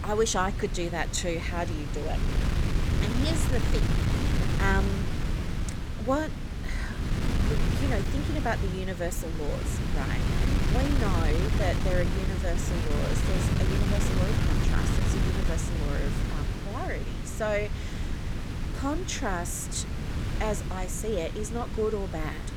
I wish I could do that too. How do you do it? And here's the thing. Um, what you know thinking about the universal laws right we know that there are universal laws there's a universal law of contrast there's a universal law of um, polarity so contrast as I see it is not good or bad